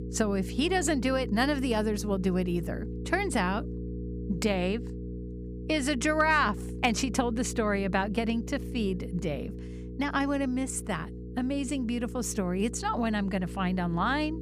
So, if he doesn't do it, none of the others will do it either. Turns out Dave is a giraffe. And she told the story about getting to feed Dave. Now, I want to miss that amazing, beautiful story. It's not one I'm going to find online